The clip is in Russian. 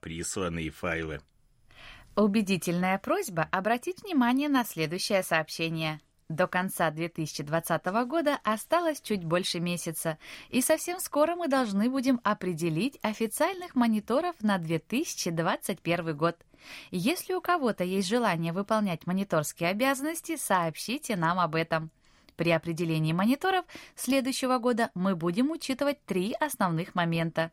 присланные файлы. Убедительная просьба обратить внимание на следующее сообщение. До конца 2020 года осталось чуть больше месяца, и совсем скоро мы должны будем определить официальных мониторов на 2021 год. Если у кого-то есть желание выполнять мониторские обязанности, сообщите нам об этом. При определении мониторов следующего года мы будем учитывать три основных момента.